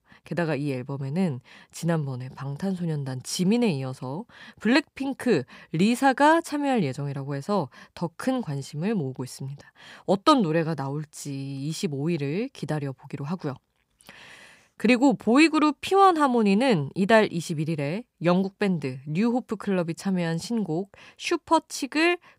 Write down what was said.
게다가 이 앨범에는 지난번에 방탄소년단 지민에 이어서 블랙핑크 리사가 참여할 예정이라고 해서 더큰 관심을 모으고 있습니다 어떤 노래가 나올지 25일을 기다려 보기로 하고요 그리고 보이그룹 피원하모니는 이달 21일에 영국 밴드 뉴호프클럽이 참여한 신곡 슈퍼칙을